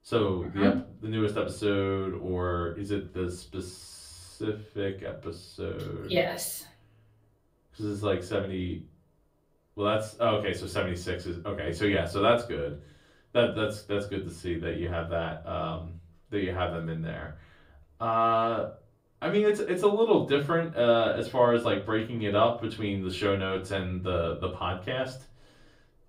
So uh-huh. the ep- the newest episode, or is it the specific episode? Yes. Because it's like seventy. 70- well that's okay so 76 is okay so yeah so that's good that that's that's good to see that you have that um that you have them in there uh i mean it's it's a little different uh as far as like breaking it up between the show notes and the the podcast